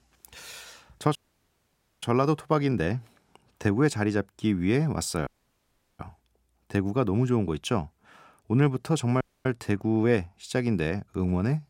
저 전라도 토박인데 대구에 자리 잡기 위해 왔어요 대구가 너무 좋은 거 있죠 오늘부터 정말 대구의 시작인데 응원해